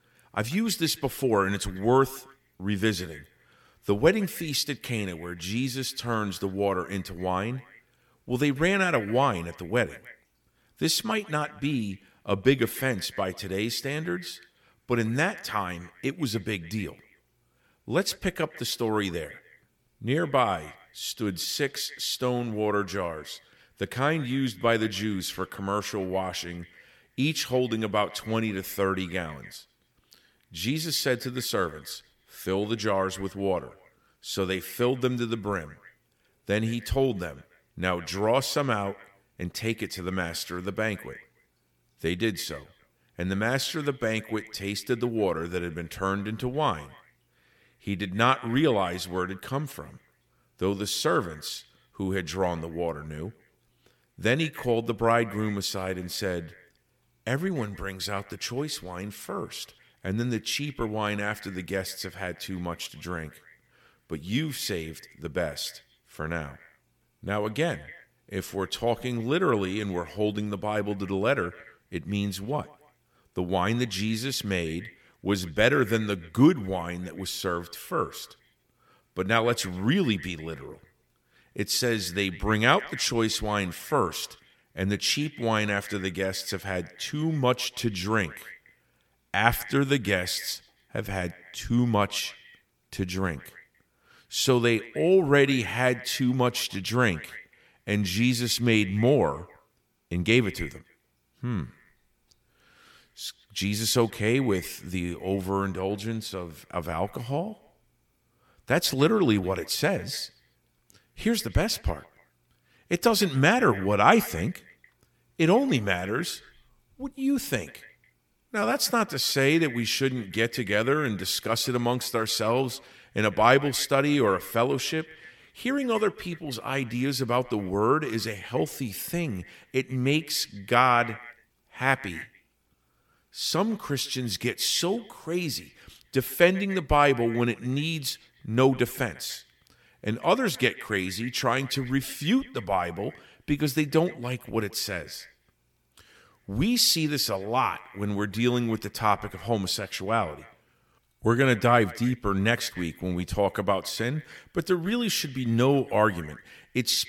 I've used this before and it's worth revisiting. The wedding feast at Cana, where Jesus turns the water into wine. Well, they ran out of wine at the wedding. This might not be a big offense by today's standards, but in that time it was a big deal. Let's pick up the story there. Nearby stood six stone water jars. The kind used by the Jews for commercial washing, each holding about twenty to thirty gallons. Jesus said to the servants, Fill the jars with water. So they filled them to the brim. Then he told them, Now draw some out and take it to the master of the banquet. They did so, and the master of the banquet tasted the water that had been turned into wine. He did not realize where it had come from, though the servants who had drawn the water knew. Then he called the bridegroom aside and said, Everyone brings out the choice wine first, and then the cheaper wine after the guests have had too much to drink. But you've saved the best for now. Now, again, if we're talking literally and we're holding the Bible to the letter, it means what? The wine that Jesus made was better than the good wine that was served first. But now let's really be literal. It says they bring out the choice wine first, and the cheap wine after the guests have had too much to drink after the guests have had too much to drink. So they already had too much to drink, and Jesus made more and gave it to them. Hmm. Is Jesus okay with the overindulgence of, of alcohol? That's literally what it says. Here's the best part. It doesn't matter what I think. It only matters what you think. Now, that's not to say that we shouldn't get together and discuss it amongst ourselves in a Bible study or a fellowship. Hearing other people's ideas about the Word is a healthy thing, it makes God happy. Some Christians get so crazy defending the Bible when it needs no defense and others get crazy trying to refute the bible because they don't like what it says. We see this a lot when we're dealing with the topic of homosexuality. We're going to dive deeper next week when we talk about sin, but there really should be no argument. It